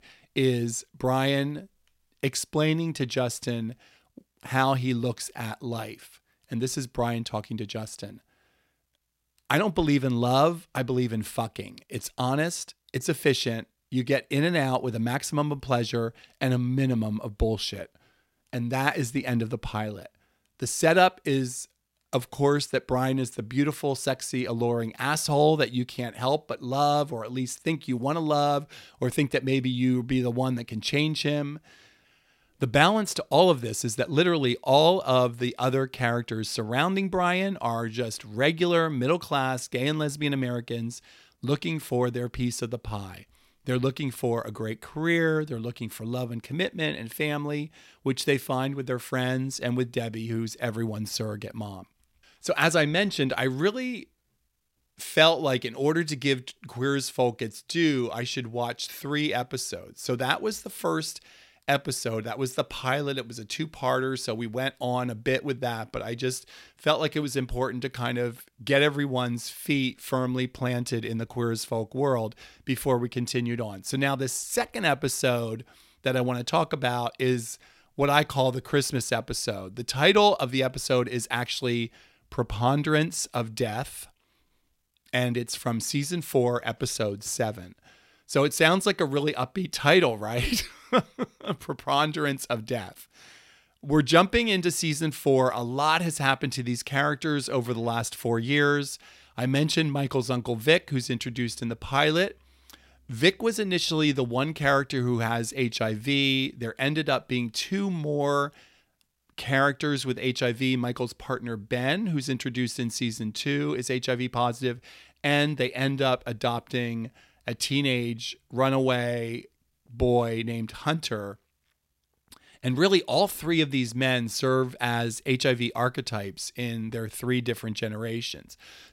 is Brian explaining to Justin how he looks at life. And this is Brian talking to Justin. I don't believe in love. I believe in fucking. It's honest, it's efficient you get in and out with a maximum of pleasure and a minimum of bullshit and that is the end of the pilot the setup is of course that brian is the beautiful sexy alluring asshole that you can't help but love or at least think you want to love or think that maybe you be the one that can change him the balance to all of this is that literally all of the other characters surrounding brian are just regular middle class gay and lesbian americans looking for their piece of the pie they're looking for a great career, they're looking for love and commitment and family, which they find with their friends and with Debbie who's everyone's surrogate mom. So as I mentioned, I really felt like in order to give queer's folk its due, I should watch 3 episodes. So that was the first Episode. That was the pilot. It was a two parter. So we went on a bit with that. But I just felt like it was important to kind of get everyone's feet firmly planted in the queer folk world before we continued on. So now, the second episode that I want to talk about is what I call the Christmas episode. The title of the episode is actually Preponderance of Death. And it's from season four, episode seven. So it sounds like a really upbeat title, right? A preponderance of death. We're jumping into season four. A lot has happened to these characters over the last four years. I mentioned Michael's uncle Vic, who's introduced in the pilot. Vic was initially the one character who has HIV. There ended up being two more characters with HIV. Michael's partner Ben, who's introduced in season two, is HIV positive, and they end up adopting a teenage runaway boy named Hunter. And really all three of these men serve as HIV archetypes in their three different generations.